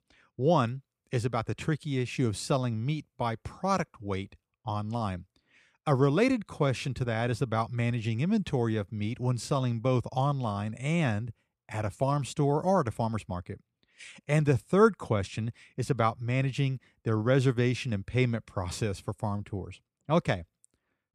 One is about the tricky issue of selling meat by product weight. Online. A related question to that is about managing inventory of meat when selling both online and at a farm store or at a farmer's market. And the third question is about managing their reservation and payment process for farm tours. Okay,